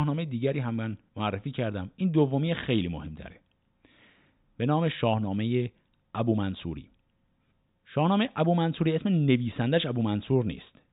دیگری هم من معرفی کردم این دومی خیلی مهم داره به نام شاهنامه ابو منصوری شاهنامه ابو منصور اسم نویسندش ابو منصور نیست